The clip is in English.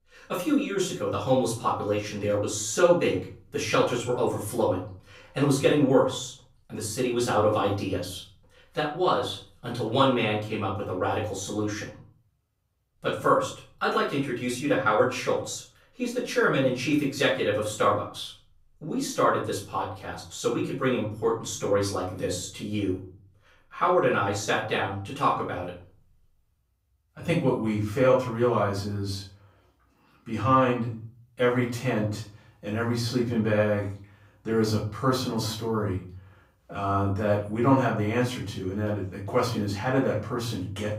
A few years ago, the homeless population there was so big the shelters were overflowing, and it was getting worse, and the city was out of ideas. That was until one man came up with a radical solution. But first, I'd like to introduce you to Howard Schultz. He's the chairman and chief executive of Starbucks. We started this podcast so we could bring important stories like this to you. Howard and I sat down to talk about it. I think what we fail to realize is behind every tent and every sleeping bag, there is a personal story uh, that we don't have the answer to. And that is, the question is how did that person get